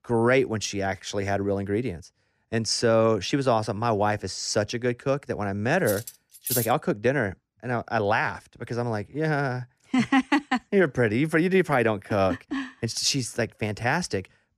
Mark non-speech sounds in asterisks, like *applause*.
great when she actually had real ingredients and so she was awesome my wife is such a good cook that when i met her she was like i'll cook dinner and i, I laughed because i'm like yeah *laughs* you're pretty you, you probably don't cook and she's like fantastic